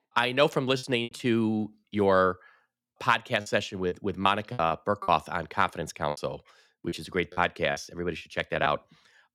I know from listening to your podcast session with with Monica Burkhoff on Confidence Council, which is a great podcast. Everybody should check that out.